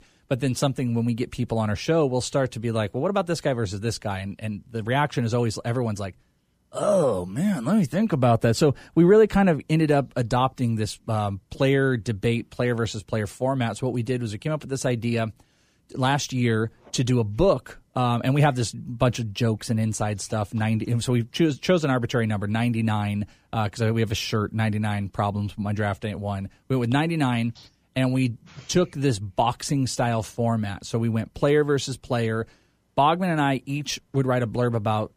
But then something when we get people on our show, we'll start to be like, well, what about this guy versus this guy? And, and the reaction is always everyone's like, oh man, let me think about that. So we really kind of ended up adopting this um, player debate, player versus player format. So what we did was we came up with this idea. Last year to do a book, um, and we have this bunch of jokes and inside stuff. Ninety, and so we chose an arbitrary number, ninety nine, because uh, we have a shirt, ninety nine problems with my draft ain't one. We went with ninety nine, and we took this boxing style format. So we went player versus player. Bogman and I each would write a blurb about